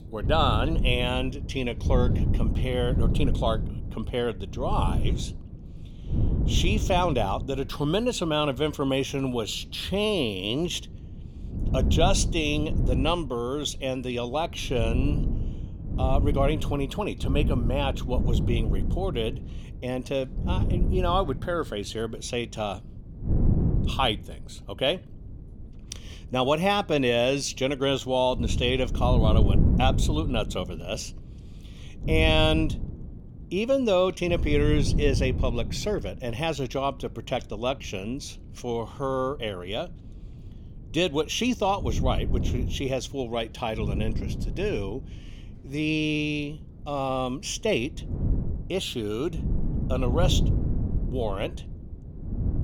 were done and tina clark compared or tina clark compared the drives she found out that a tremendous amount of information was changed, adjusting the numbers and the election uh, regarding 2020 to make a match what was being reported. And to, uh, you know, I would paraphrase here, but say to hide things, okay? Now, what happened is Jenna Griswold in the state of Colorado went absolute nuts over this. And even though tina peters is a public servant and has a job to protect elections for her area did what she thought was right which she has full right title and interest to do the um, state issued an arrest warrant